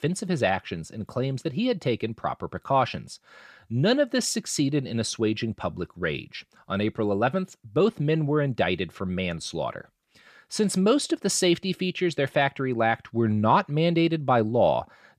of his actions and claims that he had taken proper precautions. None of this succeeded in assuaging public rage. On April 11th, both men were indicted for manslaughter. Since most of the safety features their factory lacked were not mandated by law,